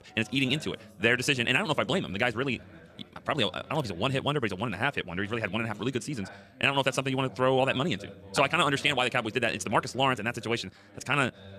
and it's eating into it their decision and i don't know if i blame him the guy's really probably a, i don't know if he's a one-hit wonder but he's a one-and-a-half hit wonder he's really had one-and-a-half really good seasons and i don't know if that's something you want to throw all that money into so i, I kind of understand why the cowboys did that it's the marcus lawrence and that situation that's kind of